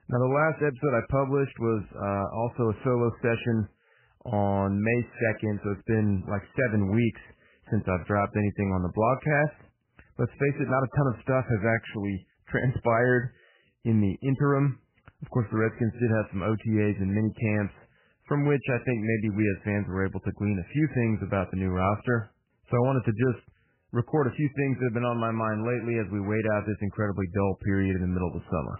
Now, the last episode I published was uh, also a solo session on May 2nd, so it's been like seven weeks since I've dropped anything on the blogcast. Let's face it, not a ton of stuff has actually transpired in the interim. Of course, the Redskins did have some OTAs and mini camps from which I think maybe we as fans were able to glean a few things about the new roster. So I wanted to just Record a few things that have been on my mind lately as we wait out this incredibly dull period in the middle of the summer.